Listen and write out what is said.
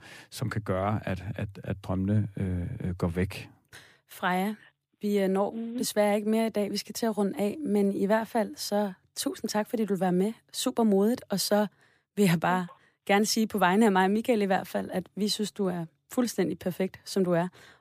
som kan gøre, at, at, at drømme øh, går væk. Freja? Vi når desværre ikke mere i dag. Vi skal til at runde af, men i hvert fald så tusind tak, fordi du vil være med. Super modigt, og så vil jeg bare gerne sige på vegne af mig og Michael i hvert fald, at vi synes, du er fuldstændig perfekt, som du er.